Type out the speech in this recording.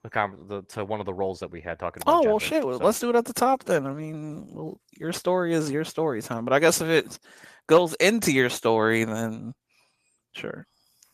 The, to one of the roles that we had talking about. Oh gender. well, shit. So. Let's do it at the top then. I mean, well, your story is your story, time. But I guess if it goes into your story, then sure.